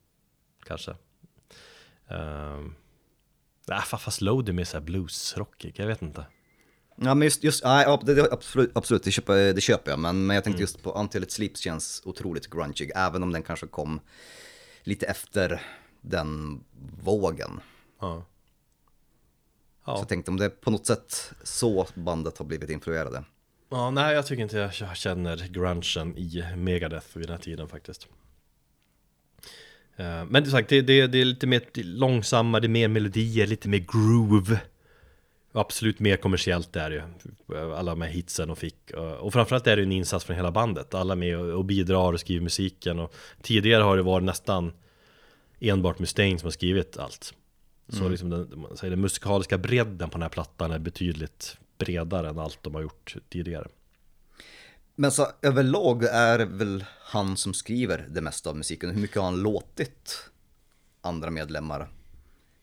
Kanske. Uh. Fast load är så såhär blues-rockig jag vet inte. Absolut, det köper jag, men, men jag tänkte mm. just på antalet slips känns otroligt grunchig. även om den kanske kom lite efter den vågen. Ja. Ja. Så jag tänkte om det på något sätt så bandet har blivit influerade. Ja, nej, jag tycker inte jag känner grunchen i Megadeth vid den här tiden faktiskt. Men det är lite mer långsamma, det är mer melodier, lite mer groove. Absolut mer kommersiellt är det ju. Alla de här hitsen de fick och framförallt är det en insats från hela bandet. Alla är med och bidrar och skriver musiken. och Tidigare har det varit nästan enbart Mustang som har skrivit allt. Så mm. liksom den, den musikaliska bredden på den här plattan är betydligt bredare än allt de har gjort tidigare. Men så överlag är väl han som skriver det mesta av musiken. Hur mycket har han låtit andra medlemmar?